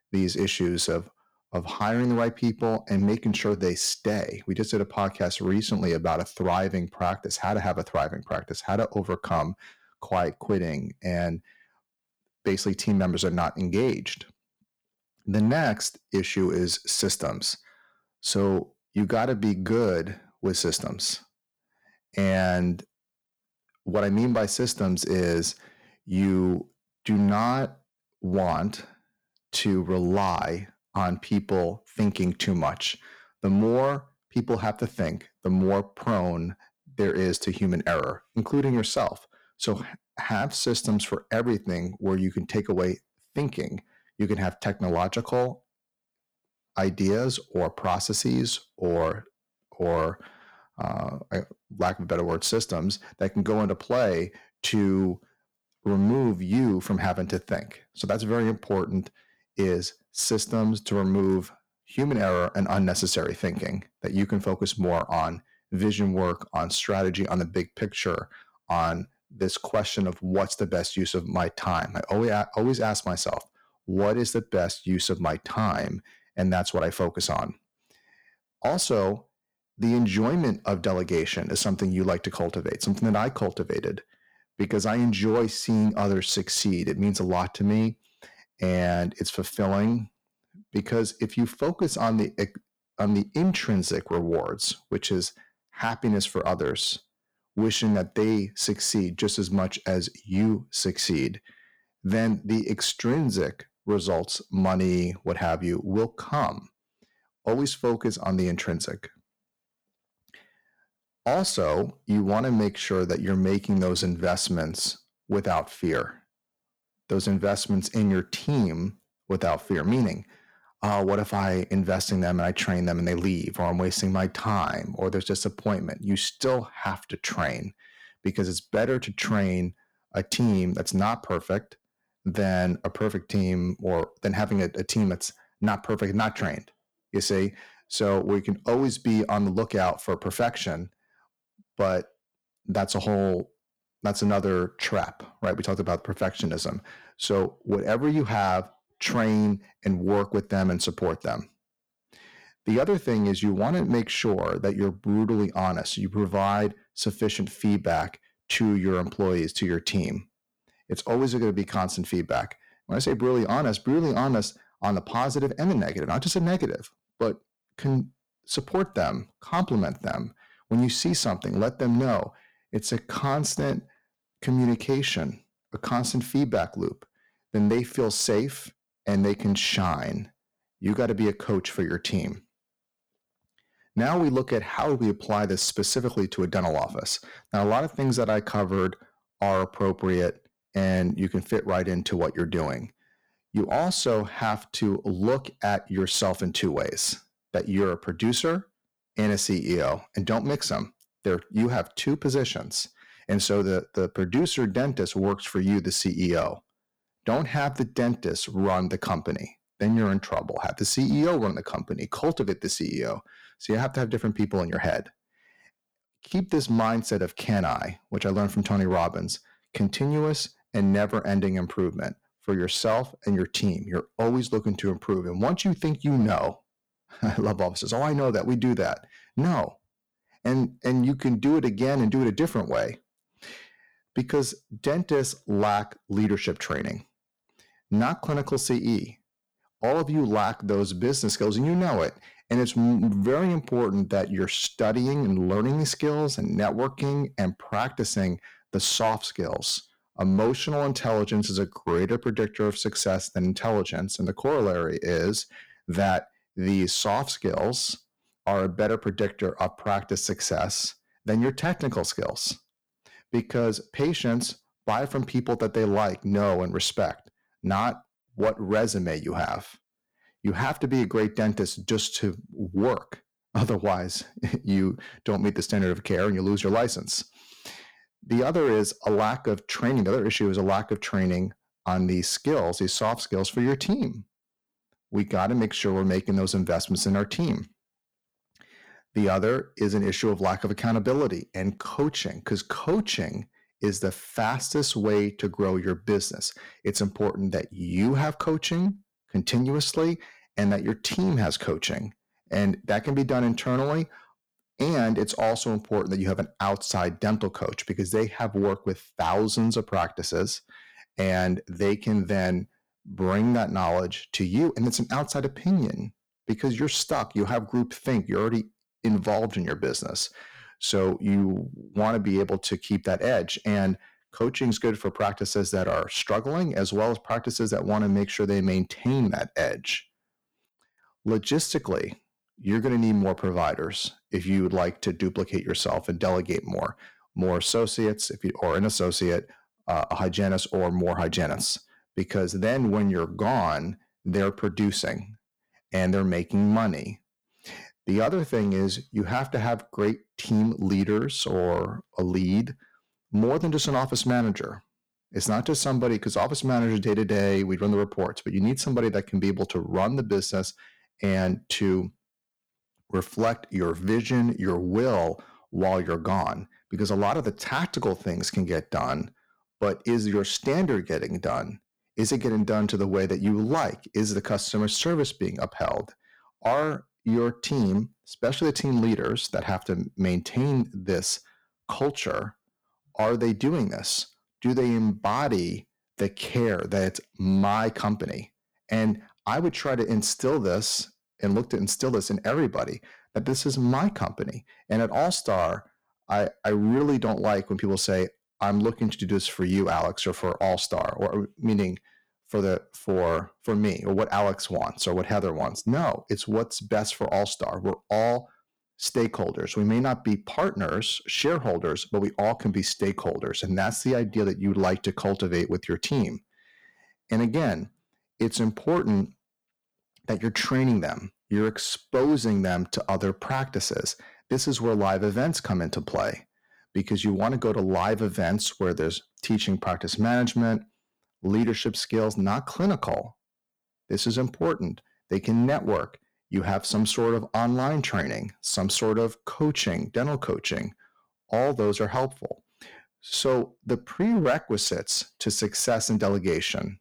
these issues of. Of hiring the right people and making sure they stay. We just did a podcast recently about a thriving practice, how to have a thriving practice, how to overcome quiet quitting. And basically, team members are not engaged. The next issue is systems. So, you got to be good with systems. And what I mean by systems is you do not want to rely. On people thinking too much, the more people have to think, the more prone there is to human error, including yourself. So have systems for everything where you can take away thinking. You can have technological ideas or processes or, or uh, I, lack of a better word, systems that can go into play to remove you from having to think. So that's very important. Is systems to remove human error and unnecessary thinking that you can focus more on vision work, on strategy, on the big picture, on this question of what's the best use of my time? I always ask myself, what is the best use of my time? And that's what I focus on. Also, the enjoyment of delegation is something you like to cultivate, something that I cultivated because I enjoy seeing others succeed. It means a lot to me. And it's fulfilling because if you focus on the, on the intrinsic rewards, which is happiness for others, wishing that they succeed just as much as you succeed, then the extrinsic results, money, what have you, will come. Always focus on the intrinsic. Also, you want to make sure that you're making those investments without fear. Those investments in your team without fear, meaning, uh, what if I invest in them and I train them and they leave, or I'm wasting my time, or there's disappointment? You still have to train because it's better to train a team that's not perfect than a perfect team, or than having a, a team that's not perfect, not trained. You see? So we can always be on the lookout for perfection, but that's a whole That's another trap, right? We talked about perfectionism. So, whatever you have, train and work with them and support them. The other thing is, you want to make sure that you're brutally honest. You provide sufficient feedback to your employees, to your team. It's always going to be constant feedback. When I say brutally honest, brutally honest on the positive and the negative, not just a negative, but can support them, compliment them. When you see something, let them know. It's a constant, communication a constant feedback loop then they feel safe and they can shine you got to be a coach for your team now we look at how do we apply this specifically to a dental office now a lot of things that i covered are appropriate and you can fit right into what you're doing you also have to look at yourself in two ways that you're a producer and a ceo and don't mix them there you have two positions and so the, the producer dentist works for you the ceo don't have the dentist run the company then you're in trouble have the ceo run the company cultivate the ceo so you have to have different people in your head keep this mindset of can i which i learned from tony robbins continuous and never ending improvement for yourself and your team you're always looking to improve and once you think you know i love all oh i know that we do that no and and you can do it again and do it a different way because dentists lack leadership training not clinical ce all of you lack those business skills and you know it and it's very important that you're studying and learning these skills and networking and practicing the soft skills emotional intelligence is a greater predictor of success than intelligence and the corollary is that the soft skills are a better predictor of practice success than your technical skills because patients buy from people that they like, know, and respect, not what resume you have. You have to be a great dentist just to work. Otherwise, you don't meet the standard of care and you lose your license. The other is a lack of training. The other issue is a lack of training on these skills, these soft skills for your team. We got to make sure we're making those investments in our team. The other is an issue of lack of accountability and coaching, because coaching is the fastest way to grow your business. It's important that you have coaching continuously and that your team has coaching. And that can be done internally. And it's also important that you have an outside dental coach, because they have worked with thousands of practices and they can then bring that knowledge to you. And it's an outside opinion because you're stuck. You have group think, you're already. Involved in your business. So, you want to be able to keep that edge. And coaching is good for practices that are struggling as well as practices that want to make sure they maintain that edge. Logistically, you're going to need more providers if you would like to duplicate yourself and delegate more, more associates, if you, or an associate, uh, a hygienist, or more hygienists, because then when you're gone, they're producing and they're making money. The other thing is, you have to have great team leaders or a lead, more than just an office manager. It's not just somebody because office manager day to day we run the reports, but you need somebody that can be able to run the business and to reflect your vision, your will while you're gone. Because a lot of the tactical things can get done, but is your standard getting done? Is it getting done to the way that you like? Is the customer service being upheld? Are your team, especially the team leaders that have to maintain this culture, are they doing this? Do they embody the care that it's my company? And I would try to instill this and look to instill this in everybody that this is my company. And at All Star, I, I really don't like when people say, I'm looking to do this for you, Alex, or for All Star, or meaning, for the for for me or what alex wants or what heather wants no it's what's best for all star we're all stakeholders we may not be partners shareholders but we all can be stakeholders and that's the idea that you like to cultivate with your team and again it's important that you're training them you're exposing them to other practices this is where live events come into play because you want to go to live events where there's teaching practice management leadership skills not clinical this is important they can network you have some sort of online training some sort of coaching dental coaching all those are helpful so the prerequisites to success in delegation